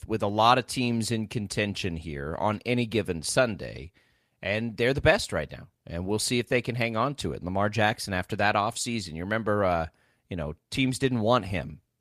with a lot of teams in contention here on any given Sunday, and they're the best right now. And we'll see if they can hang on to it. Lamar Jackson after that offseason. You remember uh you know, teams didn't want him,